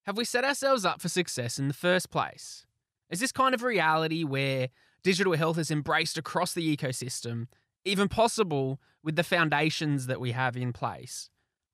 have we set ourselves up for success in the first place? Is this kind of reality where digital health is embraced across the ecosystem even possible with the foundations that we have in place?